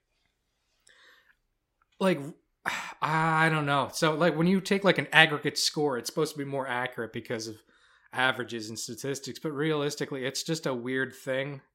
like I don't know. So like, when you take like an aggregate score, it's supposed to be more accurate because of averages and statistics. But realistically, it's just a weird thing,